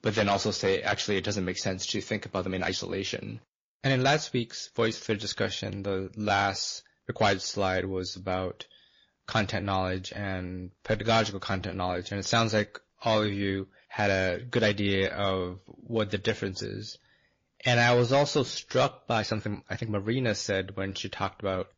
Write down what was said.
But then also say, actually, it doesn't make sense to think about them in isolation. And in last week's voice fair discussion, the last required slide was about content knowledge and pedagogical content knowledge. And it sounds like all of you had a good idea of what the difference is. And I was also struck by something I think Marina said when she talked about